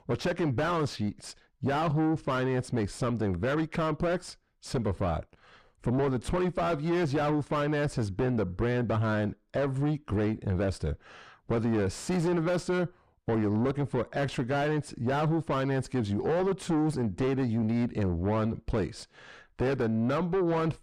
or checking balance sheets, Yahoo Finance makes something very complex, simplified. For more than 25 years, Yahoo Finance has been the brand behind every great investor. Whether you're a seasoned investor or you're looking for extra guidance, Yahoo Finance gives you all the tools and data you need in one place. They're the number one